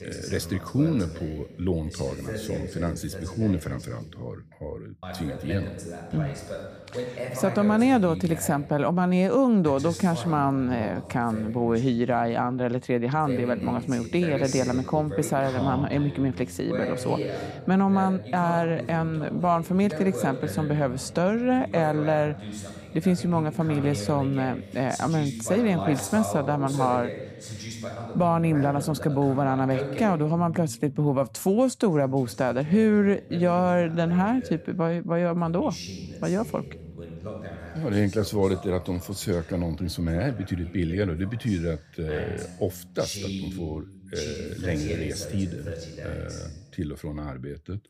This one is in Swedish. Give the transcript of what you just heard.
restriktioner på låntagarna som Finansinspektionen framförallt har, har tvingat igenom. Mm. Så att om man är då till exempel, om man är ung då, då kanske man kan bo i hyra i andra eller tredje hand. Det är väldigt många som har gjort det, eller delar med kompisar, eller man är mycket mer flexibel och så. Men om man är en barnfamilj till exempel som behöver större eller, det finns ju många familjer som, ja, säg vi en skilsmässa, där man har barn inblandade som ska bo varannan vecka, och då har man plötsligt behov av två stora bostäder. Hur gör den här typen, vad, vad gör man då? Vad gör folk? Ja, det enkla svaret är att de får söka någonting som är betydligt billigare, och det betyder att, eh, oftast att de får eh, längre restider eh, till och från arbetet.